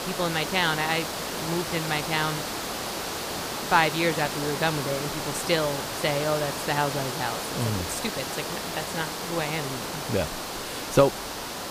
People in my town—I moved into my town five years after we were done with it—and people still say, "Oh, that's the housewife's house." It's mm-hmm. like it's stupid. It's like no, that's not who I am anymore. Yeah. So